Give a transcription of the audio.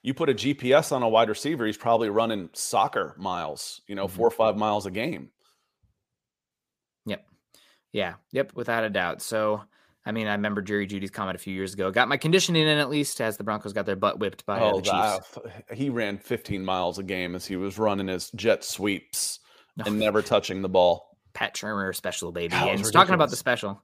you put a GPS on a wide receiver, he's probably running soccer miles, you know, mm-hmm. four or five miles a game. Yep. Yeah, yep, without a doubt. So I mean, I remember Jerry Judy's comment a few years ago. Got my conditioning in at least as the Broncos got their butt whipped by oh, the Chiefs. The, I, he ran 15 miles a game as he was running his jet sweeps oh. and never touching the ball. Pat Trimmer special baby. How and he's talking ridiculous. about the special.